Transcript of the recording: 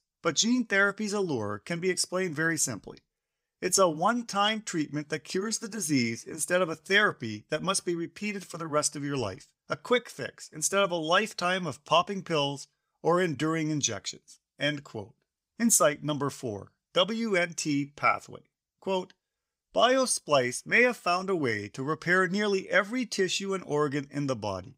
but gene therapy's allure can be explained very simply. it's a one-time treatment that cures the disease instead of a therapy that must be repeated for the rest of your life. a quick fix instead of a lifetime of popping pills or enduring injections. end quote. insight number four, wnt pathway. Quote, BioSplice may have found a way to repair nearly every tissue and organ in the body